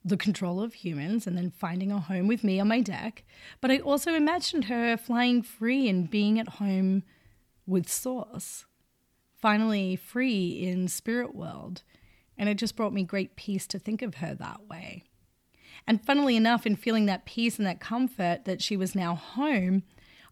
the control of humans and then finding a home with me on my deck, but I also imagined her flying free and being at home with source, finally free in spirit world, and it just brought me great peace to think of her that way. And funnily enough, in feeling that peace and that comfort that she was now home,